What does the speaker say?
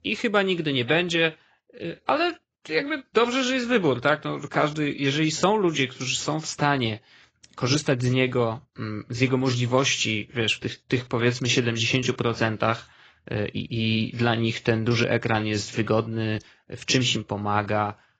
i chyba nigdy nie będzie, ale jakby dobrze, że jest wybór. Tak? No, każdy, jeżeli są ludzie, którzy są w stanie. Korzystać z niego, z jego możliwości, wiesz, w tych, tych powiedzmy 70%, i, i dla nich ten duży ekran jest wygodny, w czymś im pomaga.